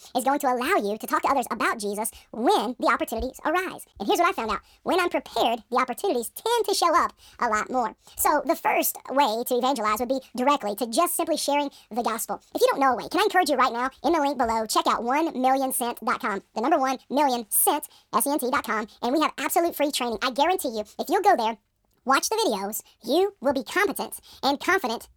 is going to allow you to talk to others about Jesus when the opportunities arise. And here's what I found out when I'm prepared, the opportunities tend to show up a lot more. So the first way to evangelize would be directly to just simply sharing the gospel. If you don't know a way, can I encourage you right now in the link below, check out 1millioncent.com. The number 1 million cent, S-E-N-T dot And we have absolute free training. I guarantee you, if you'll go there, watch the videos, you will be competent and confident